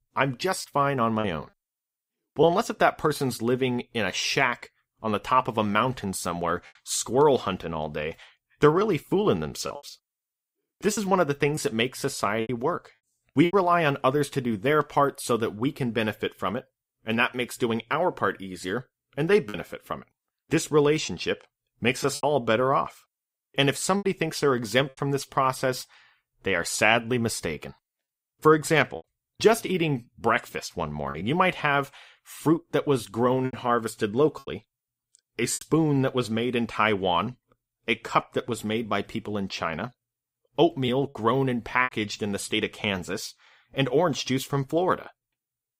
I'm just fine on my own. Well, unless if that person's living in a shack on the top of a mountain somewhere, squirrel hunting all day, they're really fooling themselves. This is one of the things that makes society work. We rely on others to do their part so that we can benefit from it, and that makes doing our part easier, and they benefit from it. This relationship makes us all better off. And if somebody thinks they're exempt from this process, they are sadly mistaken. For example, just eating breakfast one morning, you might have fruit that was grown and harvested locally, a spoon that was made in Taiwan, a cup that was made by people in China, oatmeal grown and packaged in the state of Kansas, and orange juice from Florida.